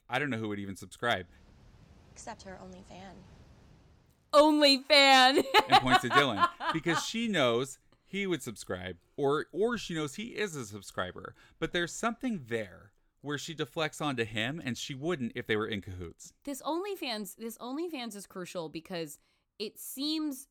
I don't know who would even subscribe, except her only fan, only fan, and points to Dylan because she knows he would subscribe, or or she knows he is a subscriber. But there's something there where she deflects onto him, and she wouldn't if they were in cahoots. This only fans, this only fans is crucial because it seems